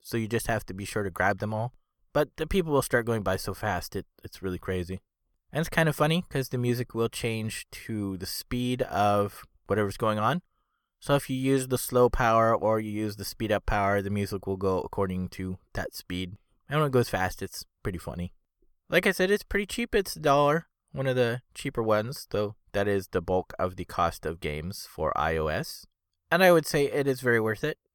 so you just have to be sure to grab them all. But the people will start going by so fast, it, it's really crazy. And it's kind of funny because the music will change to the speed of whatever's going on. So if you use the slow power or you use the speed up power, the music will go according to that speed. And when it goes fast, it's pretty funny. Like I said, it's pretty cheap, it's a dollar, one of the cheaper ones, though that is the bulk of the cost of games for iOS. And I would say it is very worth it.